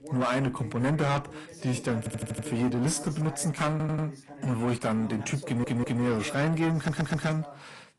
nur eine Komponente habe, die ich dann für jede Liste benutzen kann und wo ich dann den Typ generisch reingeben kann.